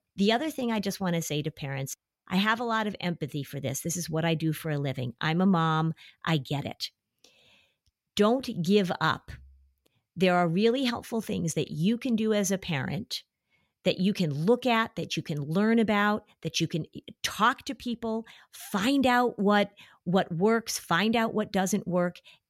the other thing i just want to say to parents i have a lot of empathy for this this is what i do for a living i'm a mom i get it don't give up there are really helpful things that you can do as a parent that you can look at, that you can learn about, that you can talk to people, find out what, what works, find out what doesn't work,